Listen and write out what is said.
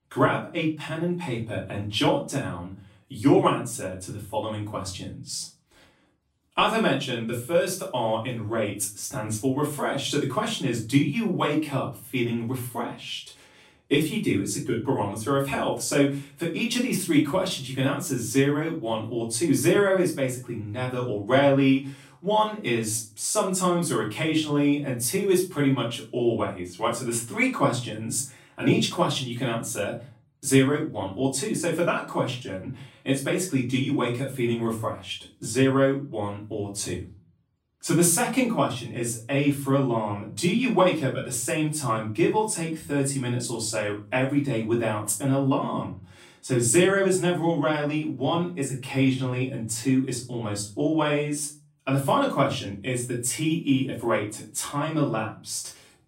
grab a pen and paper and jot down. Your answer to the following questions. As I mentioned, the first R in rate stands for refresh. So the question is Do you wake up feeling refreshed? If you do, it's a good barometer of health. So for each of these three questions, you can answer zero, one, or two. Zero is basically never or rarely, one is sometimes or occasionally, and two is pretty much always, right? So there's three questions, and each question you can answer zero one or two so for that question it's basically do you wake up feeling refreshed zero one or two so the second question is a for alarm do you wake up at the same time give or take 30 minutes or so every day without an alarm so zero is never or rarely one is occasionally and two is almost always and the final question is the tef rate time elapsed